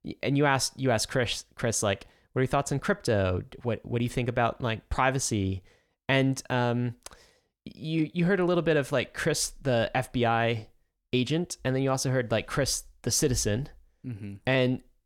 and you asked, you asked chris chris like what are your thoughts on crypto what what do you think about like privacy and um you You heard a little bit of like Chris the FBI agent, and then you also heard like Chris the citizen. Mm-hmm. And